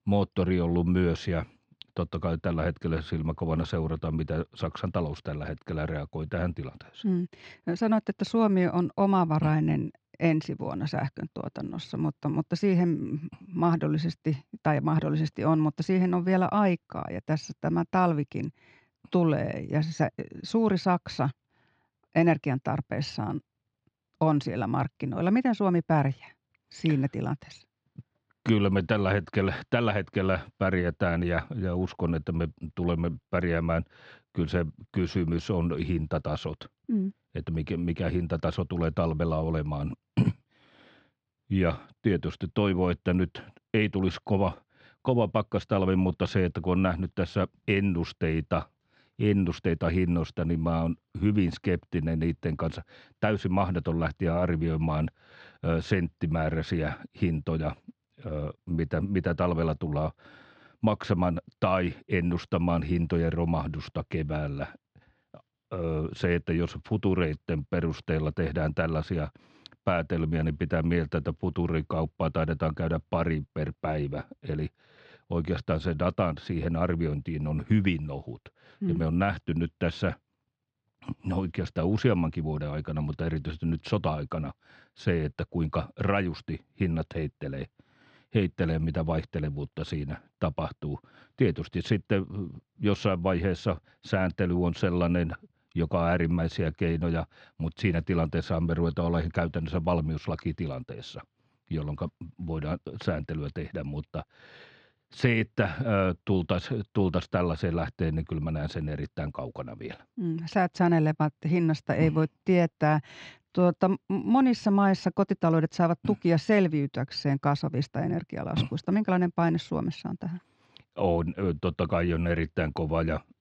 moottori ollut myös ja totta kai tällä hetkellä silmäkovana seurataan, mitä Saksan talous tällä hetkellä reagoi tähän tilanteeseen. Mm. No, sanoit, että Suomi on omavarainen mm. ensi vuonna sähkön tuotannossa, mutta, mutta, siihen mahdollisesti, tai mahdollisesti on, mutta siihen on vielä aikaa ja tässä tämä talvikin tulee ja siis suuri Saksa energiantarpeessaan on siellä markkinoilla. Miten Suomi pärjää siinä tilanteessa? Kyllä me tällä hetkellä, tällä hetkellä pärjätään ja, ja uskon, että me tulemme pärjäämään. Kyllä se kysymys on hintatasot, mm. että mikä, mikä hintataso tulee talvella olemaan. Ja tietysti toivon, että nyt ei tulisi kova, kova pakkas mutta se, että kun on nähnyt tässä ennusteita, ennusteita hinnosta, niin mä oon hyvin skeptinen niiden kanssa. Täysin mahdoton lähteä arvioimaan senttimääräisiä hintoja. Ö, mitä, mitä talvella tullaan maksamaan tai ennustamaan hintojen romahdusta keväällä. Ö, se, että jos futureitten perusteella tehdään tällaisia päätelmiä, niin pitää mieltä, että futurikauppaa taidetaan käydä pari per päivä. Eli oikeastaan se data siihen arviointiin on hyvin ohut. Mm. Ja me on nähty nyt tässä oikeastaan useammankin vuoden aikana, mutta erityisesti nyt sota-aikana se, että kuinka rajusti hinnat heittelee. Heittelee, mitä vaihtelevuutta siinä tapahtuu. Tietysti sitten jossain vaiheessa sääntely on sellainen, joka on äärimmäisiä keinoja, mutta siinä tilanteessa on me ruvetaan olemaan käytännössä valmiuslakitilanteessa, jolloin voidaan sääntelyä tehdä. Mutta se, että tultaisiin tultais tällaiseen lähtee, niin kyllä mä näen sen erittäin kaukana vielä. Mm. Sä et että hinnasta mm. ei voi tietää. Tuota, monissa maissa kotitaloudet saavat tukia selviytyäkseen kasvavista energialaskuista. Minkälainen paine Suomessa on tähän? On, totta kai on erittäin kova. Ja,